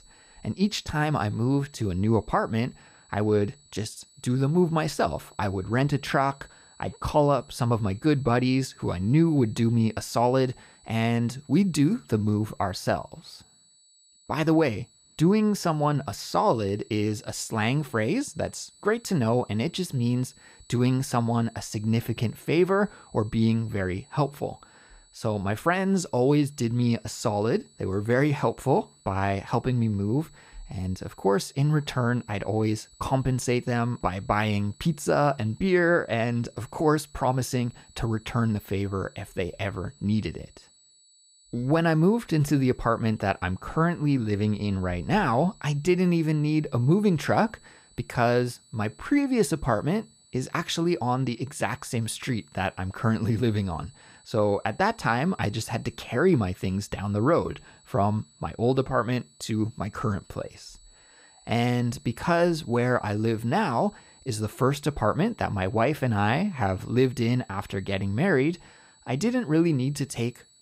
And each time I moved to a new apartment, I would just do the move myself. I would rent a truck, I'd call up some of my good buddies who I knew would do me a solid, and we'd do the move ourselves. By the way, Doing someone a solid is a slang phrase that's great to know, and it just means doing someone a significant favor or being very helpful. So, my friends always did me a solid. They were very helpful by helping me move. And of course, in return, I'd always compensate them by buying pizza and beer, and of course, promising to return the favor if they ever needed it. When I moved into the apartment that I'm currently living in right now, I didn't even need a moving truck because my previous apartment is actually on the exact same street that I'm currently living on. So at that time, I just had to carry my things down the road from my old apartment to my current place. And because where I live now is the first apartment that my wife and I have lived in after getting married, I didn't really need to take.